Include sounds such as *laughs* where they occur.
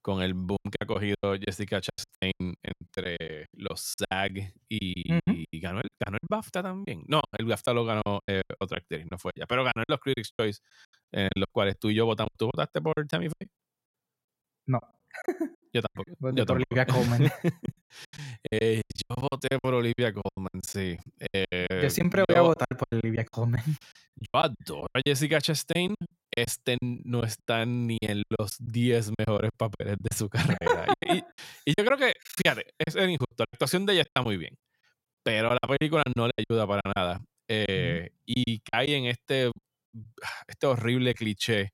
Con el boom que ha cogido Jessica Chastain entre los SAG y, uh-huh. y ganó, el, ganó el BAFTA también. No, el BAFTA lo ganó eh, otra actriz, no fue ella. Pero ganó en los Critics Choice, en los cuales tú y yo votamos. ¿Tú votaste por Tammy Faye? No. Yo tampoco. *laughs* voté yo tampoco. Por Olivia *risa* Coleman. *risa* eh, yo voté por Olivia Coleman, sí. Eh, yo siempre voy yo, a votar por Olivia Coleman. *laughs* yo adoro a Jessica Chastain. Este no está ni en los 10 mejores papeles de su carrera. Y, y, y yo creo que, fíjate, es el injusto. La actuación de ella está muy bien, pero la película no le ayuda para nada. Eh, mm. Y cae en este, este horrible cliché